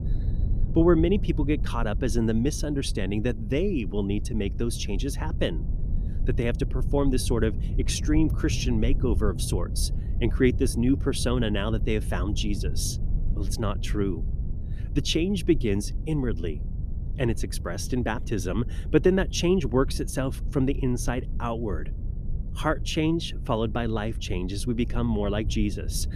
but where many people get caught up is in the misunderstanding that they will need to make those changes happen that they have to perform this sort of extreme christian makeover of sorts and create this new persona now that they have found jesus well it's not true the change begins inwardly and it's expressed in baptism but then that change works itself from the inside outward heart change followed by life changes we become more like jesus